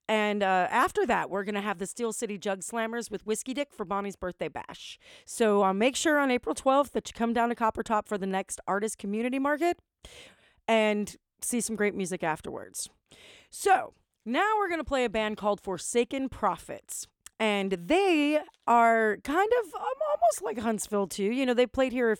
and uh, after that we're gonna have the steel city jug slammers with whiskey dick for bonnie's birthday bash so uh, make sure on april 12th that you come down to coppertop for the next artist community market and see some great music afterwards so now we're gonna play a band called forsaken prophets and they are kind of um, almost like Huntsville, too. You know, they played here a